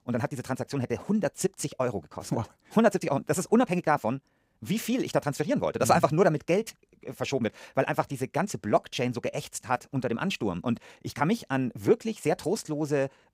und dann hat diese Transaktion hätte 170 Euro gekostet. Wow. 170 Euro. Das ist unabhängig davon. Wie viel ich da transferieren wollte, das war einfach nur damit Geld äh, verschoben wird, weil einfach diese ganze Blockchain so geächtzt hat unter dem Ansturm. Und ich kann mich an wirklich sehr trostlose